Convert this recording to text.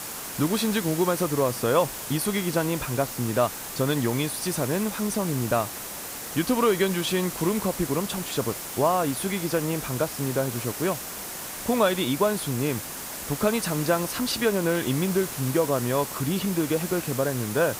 누구신지 궁금해서 들어왔어요. 이수기 기자님, 반갑습니다. 저는 용인 수지 사는 황성입니다. 유튜브로 의견 주신 구름커피 구름 청취자분. 와, 이수기 기자님, 반갑습니다 해 주셨고요. 콩 아이디 이관수 님, 북한이 장장 30여 년을 인민들 굶겨가며 그리 힘들게 핵을 개발했는데